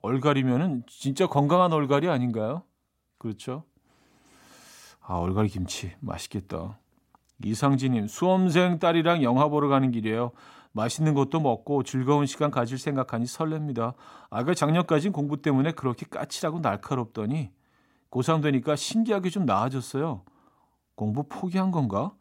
얼갈이면은 진짜 건강한 얼갈이 아닌가요? 그렇죠? 아 얼갈이 김치 맛있겠다. 이상진님 수험생 딸이랑 영화 보러 가는 길이에요. 맛있는 것도 먹고 즐거운 시간 가질 생각하니 설렙니다. 아가 작년까지 공부 때문에 그렇게 까칠하고 날카롭더니 고상되니까 신기하게 좀 나아졌어요. 공부 포기한 건가?